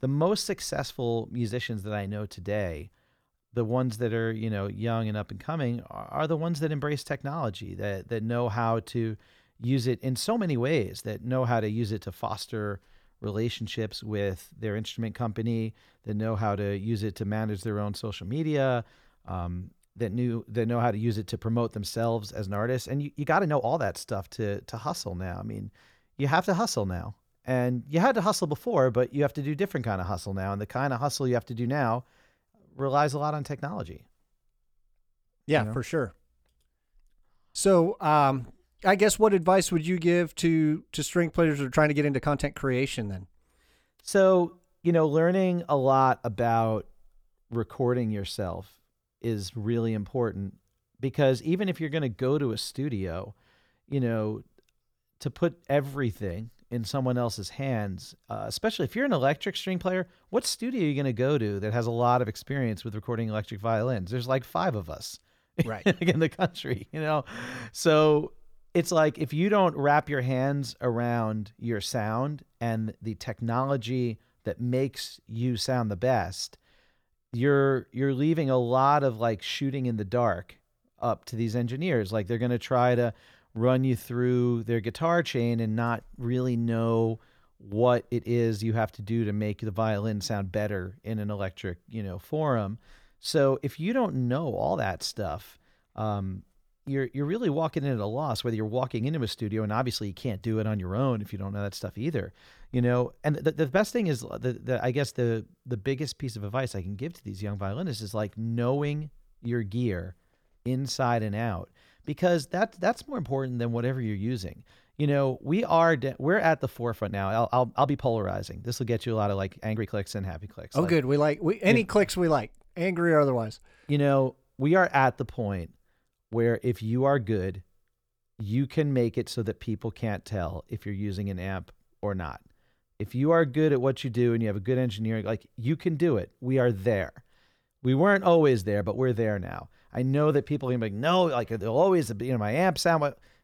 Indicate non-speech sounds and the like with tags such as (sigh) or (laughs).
the most successful musicians that I know today, the ones that are you know young and up and coming, are the ones that embrace technology that that know how to use it in so many ways that know how to use it to foster relationships with their instrument company, that know how to use it to manage their own social media, um, that knew they know how to use it to promote themselves as an artist. And you, you gotta know all that stuff to to hustle now. I mean, you have to hustle now. And you had to hustle before, but you have to do a different kind of hustle now. And the kind of hustle you have to do now relies a lot on technology. Yeah, you know? for sure. So um I guess what advice would you give to, to string players who are trying to get into content creation? Then, so you know, learning a lot about recording yourself is really important because even if you're going to go to a studio, you know, to put everything in someone else's hands, uh, especially if you're an electric string player, what studio are you going to go to that has a lot of experience with recording electric violins? There's like five of us, right, (laughs) like in the country, you know, so. It's like if you don't wrap your hands around your sound and the technology that makes you sound the best, you're you're leaving a lot of like shooting in the dark up to these engineers. Like they're gonna try to run you through their guitar chain and not really know what it is you have to do to make the violin sound better in an electric, you know, forum. So if you don't know all that stuff, um, you're, you're really walking in at a loss whether you're walking into a studio and obviously you can't do it on your own if you don't know that stuff either you know and the, the best thing is the, the, I guess the the biggest piece of advice I can give to these young violinists is like knowing your gear inside and out because that that's more important than whatever you're using you know we are de- we're at the forefront now I'll I'll, I'll be polarizing this will get you a lot of like angry clicks and happy clicks oh like, good we like we, any you know, clicks we like angry or otherwise you know we are at the point where if you are good, you can make it so that people can't tell if you're using an amp or not. If you are good at what you do and you have a good engineering, like you can do it. We are there. We weren't always there but we're there now. I know that people are like no, like they'll always be you know my amp sound what?